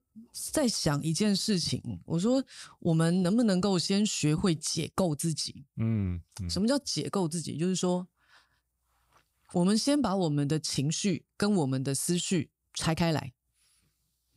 在想一件事情。我说，我们能不能够先学会解构自己嗯？嗯，什么叫解构自己？就是说，我们先把我们的情绪跟我们的思绪。拆开来